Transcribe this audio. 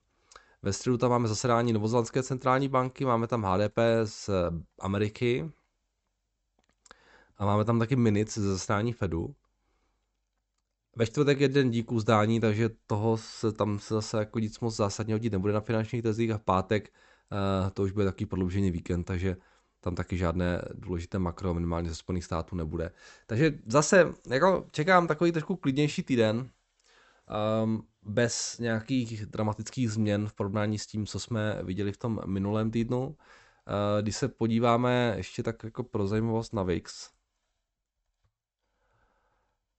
ve středu tam máme zasedání Novozelandské centrální banky, máme tam HDP z Ameriky a máme tam taky minic ze zasedání Fedu. Ve čtvrtek je den díků zdání, takže toho se tam se zase jako nic moc zásadně hodit nebude na finančních tezích a v pátek to už bude taky prodloužený víkend, takže tam taky žádné důležité makro minimálně ze Spojených států nebude. Takže zase jako čekám takový trošku klidnější týden, Um, bez nějakých dramatických změn v porovnání s tím, co jsme viděli v tom minulém týdnu uh, Když se podíváme ještě tak jako pro zajímavost na VIX